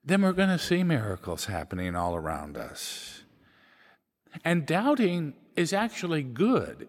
then we're going to see miracles happening all around us. And doubting is actually good